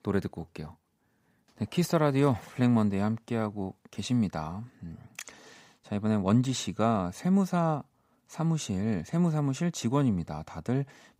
노래 듣고 올게요. 네, 키스터 라디오 플래몬먼드에 함께하고 계십니다. 음. 자 이번에 원지 씨가 세무사 사무실 세무 사무실 직원입니다. 다들